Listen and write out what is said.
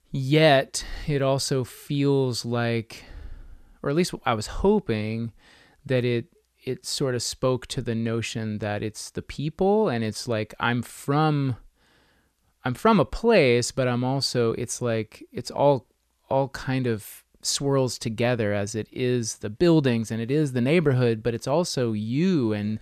yet it also feels like, or at least I was hoping that it it sort of spoke to the notion that it's the people and it's like i'm from i'm from a place but i'm also it's like it's all all kind of swirls together as it is the buildings and it is the neighborhood but it's also you and